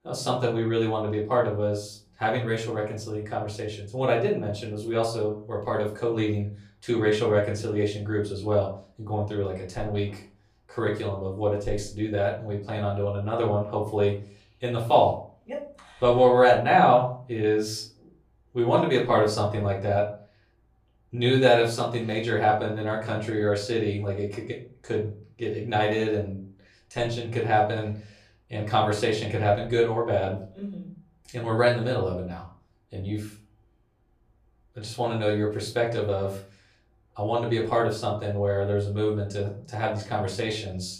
something we really wanted to be a part of was having racial reconciliation conversations. And what I didn't mention was we also were part of co leading two racial reconciliation groups as well, and going through like a 10 week Curriculum of what it takes to do that, and we plan on doing another one, hopefully, in the fall. Yep. But where we're at now is, we wanted to be a part of something like that. Knew that if something major happened in our country or our city, like it could get, could get ignited and tension could happen, and conversation could happen, good or bad. Mm-hmm. And we're right in the middle of it now. And you've, I just want to know your perspective of i wanted to be a part of something where there was a movement to, to have these conversations